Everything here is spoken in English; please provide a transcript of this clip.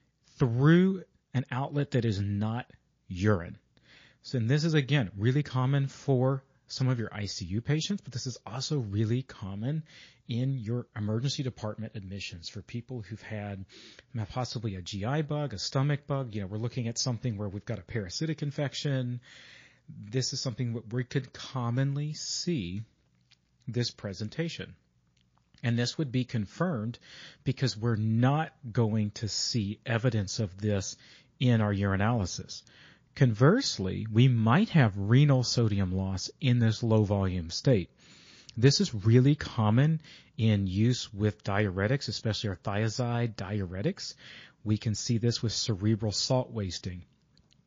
through an outlet that is not urine. So, and this is again really common for some of your ICU patients, but this is also really common in your emergency department admissions for people who've had possibly a GI bug, a stomach bug. You know, we're looking at something where we've got a parasitic infection. This is something that we could commonly see this presentation. And this would be confirmed because we're not going to see evidence of this in our urinalysis conversely we might have renal sodium loss in this low volume state this is really common in use with diuretics especially our thiazide diuretics we can see this with cerebral salt wasting